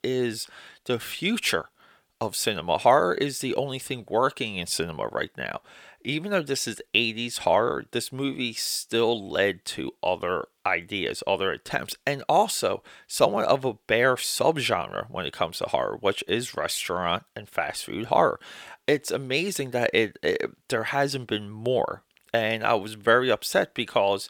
is the future of cinema. Horror is the only thing working in cinema right now. Even though this is 80s horror, this movie still led to other ideas, other attempts, and also somewhat of a bare subgenre when it comes to horror, which is restaurant and fast food horror. It's amazing that it, it, there hasn't been more. And I was very upset because